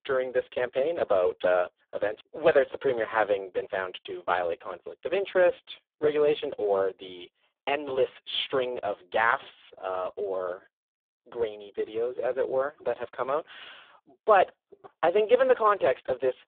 during this campaign about uh, events whether it's the premier having been found to violate conflict of interest Regulation or the endless string of gaffes uh, or grainy videos, as it were, that have come out. But I think given the context of this